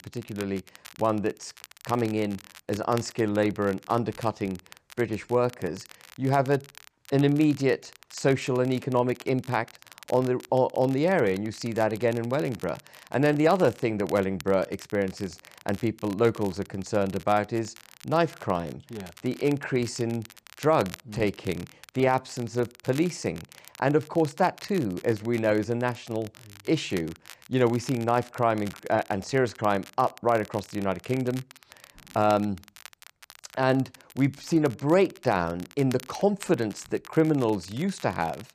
particularly one that's coming in as unskilled labour and undercutting British workers, you have a, an immediate. Social and economic impact on the on the area, and you see that again in Wellingborough. And then the other thing that Wellingborough experiences, and people, locals, are concerned about, is knife crime, yeah. the increase in drug mm. taking, the absence of policing, and of course that too, as we know, is a national mm. issue. You know, we see knife crime and, uh, and serious crime up right across the United Kingdom. Um, and we've seen a breakdown in the confidence that criminals used to have